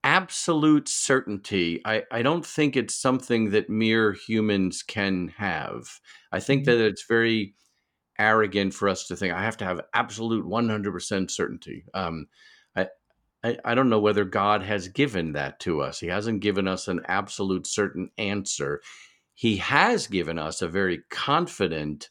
Absolute certainty. I, I don't think it's something that mere humans can have. I think that it's very arrogant for us to think I have to have absolute one hundred percent certainty. Um, I, I I don't know whether God has given that to us. He hasn't given us an absolute certain answer. He has given us a very confident,